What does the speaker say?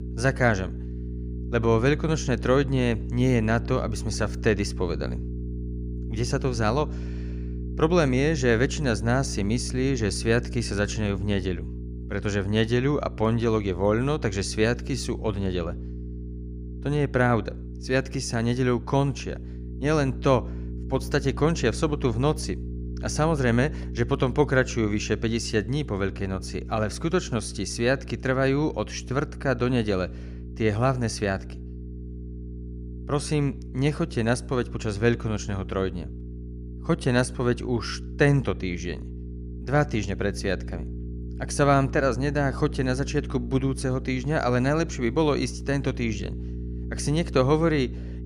Zakážem. Lebo veľkonočné trojdnie nie je na to, aby sme sa vtedy spovedali. Kde sa to vzalo? Problém je, že väčšina z nás si myslí, že sviatky sa začínajú v nedeľu. Pretože v nedeľu a pondelok je voľno, takže sviatky sú od nedele. To nie je pravda. Sviatky sa nedeľou končia. Nielen to, v podstate končia v sobotu v noci, a samozrejme, že potom pokračujú vyše 50 dní po Veľkej noci, ale v skutočnosti sviatky trvajú od čtvrtka do nedele, tie hlavné sviatky. Prosím, nechoďte na spoveď počas Veľkonočného trojdnia. Choďte na spoveď už tento týždeň, dva týždne pred sviatkami. Ak sa vám teraz nedá, choďte na začiatku budúceho týždňa, ale najlepšie by bolo ísť tento týždeň. Ak si niekto hovorí,